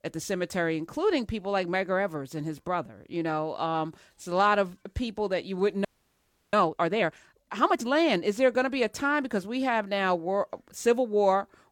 at the cemetery including people like megar evers and his brother you know um it's a lot of people that you wouldn't know are there how much land is there going to be a time because we have now war civil war